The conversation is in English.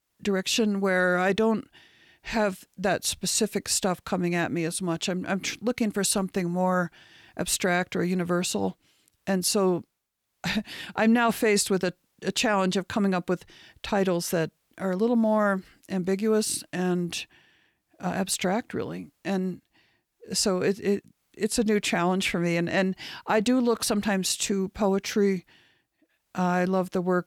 direction where i don't have that specific stuff coming at me as much. I'm I'm tr- looking for something more abstract or universal, and so I'm now faced with a, a challenge of coming up with titles that are a little more ambiguous and uh, abstract, really. And so it it it's a new challenge for me. And and I do look sometimes to poetry. Uh, I love the